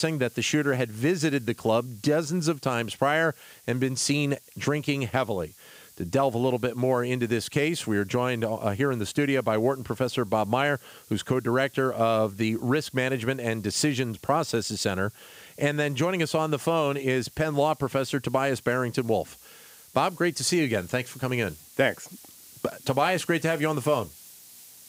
that the shooter had visited the club dozens of times prior and been seen drinking heavily. To delve a little bit more into this case, we are joined here in the studio by Wharton Professor Bob Meyer, who's co director of the Risk Management and Decisions Processes Center. And then joining us on the phone is Penn Law Professor Tobias Barrington Wolf. Bob, great to see you again. Thanks for coming in. Thanks. But Tobias, great to have you on the phone.